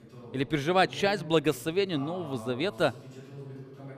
или переживать часть благословения Нового Завета,